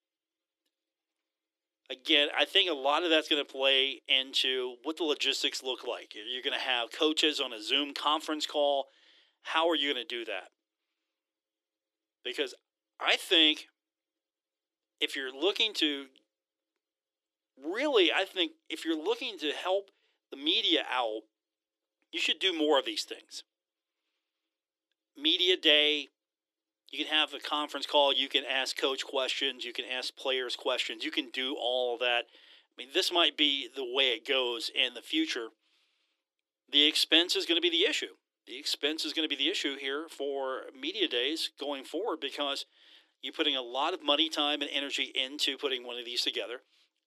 again i think a lot of that's going to play into what the logistics look like you're going to have coaches on a zoom conference call how are you going to do that because i think if you're looking to really i think if you're looking to help the media out you should do more of these things media day you can have a conference call. You can ask coach questions. You can ask players questions. You can do all that. I mean, this might be the way it goes in the future. The expense is going to be the issue. The expense is going to be the issue here for media days going forward because you're putting a lot of money, time, and energy into putting one of these together.